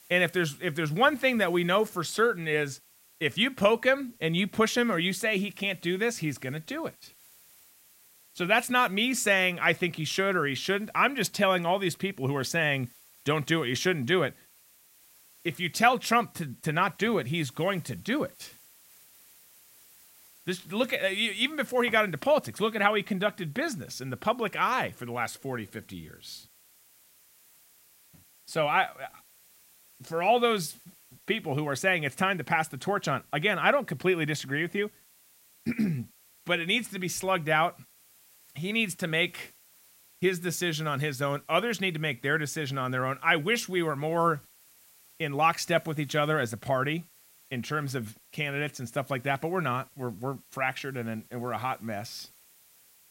And if there's if there's one thing that we know for certain is if you poke him and you push him or you say he can't do this, he's going to do it. So, that's not me saying I think he should or he shouldn't. I'm just telling all these people who are saying, don't do it, you shouldn't do it. If you tell Trump to, to not do it, he's going to do it. This, look at, even before he got into politics, look at how he conducted business in the public eye for the last 40, 50 years. So, I, for all those people who are saying it's time to pass the torch on, again, I don't completely disagree with you, but it needs to be slugged out. He needs to make his decision on his own. Others need to make their decision on their own. I wish we were more in lockstep with each other as a party in terms of candidates and stuff like that, but we're not. We're, we're fractured and, and we're a hot mess.